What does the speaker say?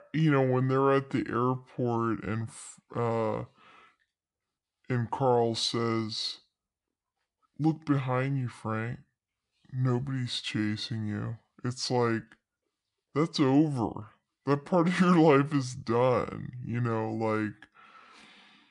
uh, you know when they're at the airport, and uh, and Carl says, "Look behind you, Frank." nobody's chasing you it's like that's over that part of your life is done you know like